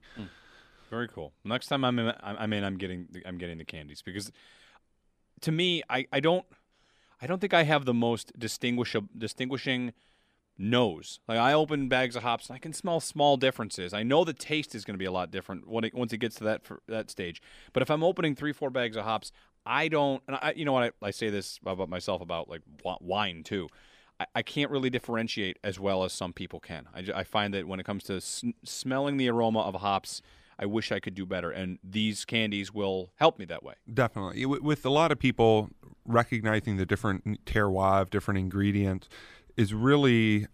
Very cool. Next time I'm in, I'm in, I'm getting, I'm getting the candies because, to me, I, I don't, I don't think I have the most distinguish distinguishing nose. Like I open bags of hops, and I can smell small differences. I know the taste is going to be a lot different when it, once it gets to that for, that stage. But if I'm opening three, four bags of hops, I don't. And I, you know what, I, I say this about myself about like wine too. I, I can't really differentiate as well as some people can. I, I find that when it comes to s- smelling the aroma of hops. I wish I could do better, and these candies will help me that way. Definitely, with a lot of people recognizing the different terroir of different ingredients is really